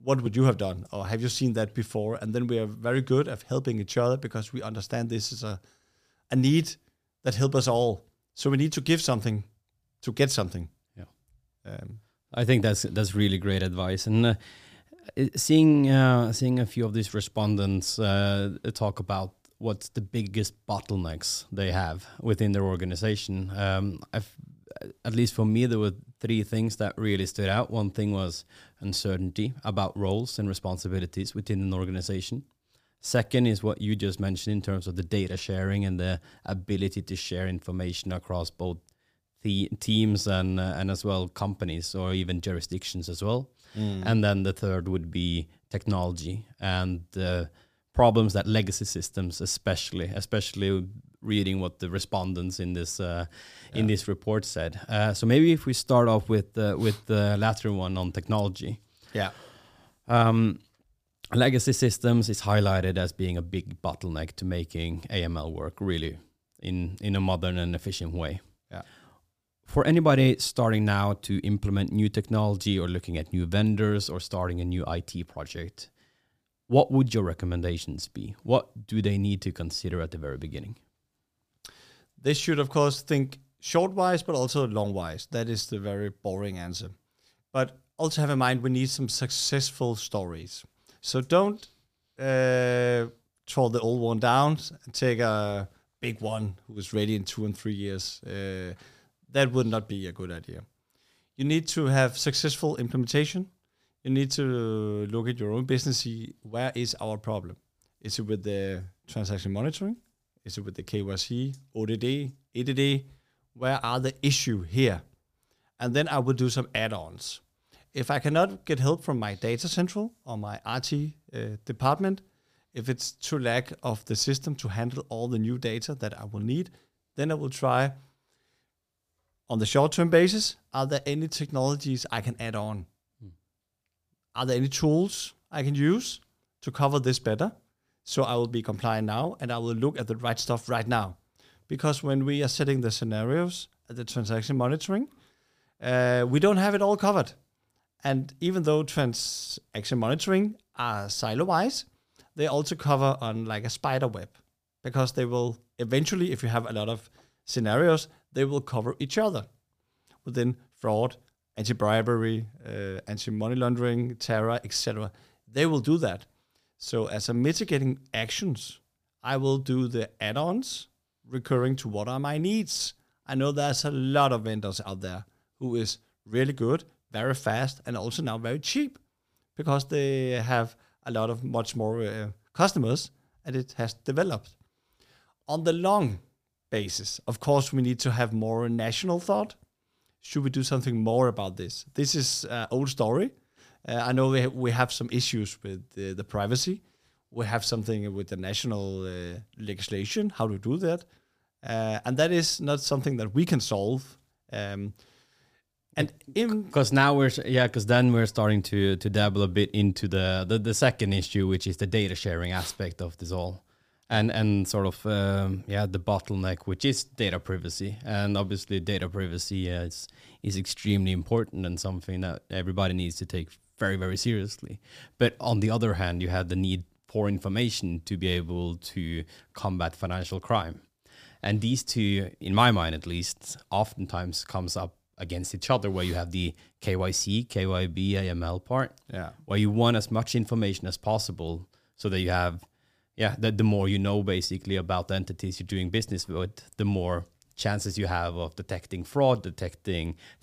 What would you have done, or have you seen that before? And then we are very good at helping each other because we understand this is a a need that help us all. So we need to give something to get something. Yeah, um, I think that's that's really great advice and. Uh, uh, seeing, uh, seeing a few of these respondents uh, talk about what's the biggest bottlenecks they have within their organization, um, I've, uh, at least for me, there were three things that really stood out. One thing was uncertainty about roles and responsibilities within an organization. Second is what you just mentioned in terms of the data sharing and the ability to share information across both the teams and, uh, and as well companies or even jurisdictions as well. Mm. and then the third would be technology and the uh, problems that legacy systems especially especially reading what the respondents in this uh, yeah. in this report said uh, so maybe if we start off with uh, with the latter one on technology yeah um, legacy systems is highlighted as being a big bottleneck to making AML work really in in a modern and efficient way for anybody starting now to implement new technology or looking at new vendors or starting a new IT project, what would your recommendations be? What do they need to consider at the very beginning? They should, of course, think short wise, but also long wise. That is the very boring answer. But also have in mind we need some successful stories. So don't uh, troll the old one down and take a big one who is ready in two and three years. Uh, that would not be a good idea. You need to have successful implementation. You need to look at your own business, and see where is our problem. Is it with the transaction monitoring? Is it with the KYC, ODD, EDD? Where are the issues here? And then I will do some add-ons. If I cannot get help from my data central or my IT uh, department, if it's too lack of the system to handle all the new data that I will need, then I will try. On the short-term basis, are there any technologies I can add on? Hmm. Are there any tools I can use to cover this better? So I will be compliant now, and I will look at the right stuff right now, because when we are setting the scenarios at the transaction monitoring, uh, we don't have it all covered. And even though transaction monitoring are silo-wise, they also cover on like a spider web, because they will eventually if you have a lot of scenarios. They will cover each other within fraud, anti-bribery, anti-money laundering, terror, etc. They will do that. So as a mitigating actions, I will do the add-ons, recurring to what are my needs. I know there's a lot of vendors out there who is really good, very fast, and also now very cheap because they have a lot of much more uh, customers, and it has developed on the long basis. Of course, we need to have more national thought. Should we do something more about this? This is uh, old story. Uh, I know we, ha- we have some issues with uh, the privacy. We have something with the national uh, legislation how to do that. Uh, and that is not something that we can solve. Um, and because now we're Yeah, because then we're starting to, to dabble a bit into the, the, the second issue, which is the data sharing aspect of this all. And, and sort of um, yeah the bottleneck which is data privacy and obviously data privacy is is extremely important and something that everybody needs to take very very seriously but on the other hand you have the need for information to be able to combat financial crime and these two in my mind at least oftentimes comes up against each other where you have the KYC KYB AML part yeah where you want as much information as possible so that you have yeah, that the more you know basically about the entities you're doing business with, the more chances you have of detecting fraud, detecting